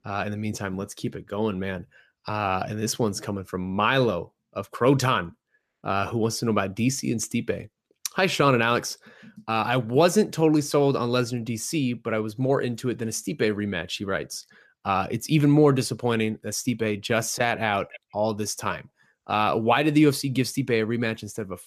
in the meantime, let's keep it going, man. Uh, and this one's coming from Milo of Croton, uh, who wants to know about DC and Stipe. Hi, Sean and Alex. Uh, I wasn't totally sold on Lesnar DC, but I was more into it than a Stipe rematch, he writes. Uh, it's even more disappointing that Stipe just sat out all this time. Uh, why did the UFC give Stipe a rematch instead of a